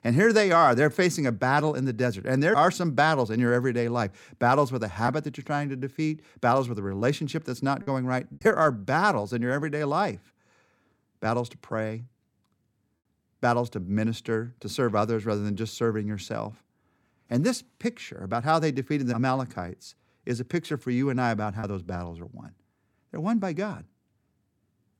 And here they are, they're facing a battle in the desert. And there are some battles in your everyday life battles with a habit that you're trying to defeat, battles with a relationship that's not going right. There are battles in your everyday life battles to pray, battles to minister, to serve others rather than just serving yourself. And this picture about how they defeated the Amalekites is a picture for you and I about how those battles are won. They're won by God,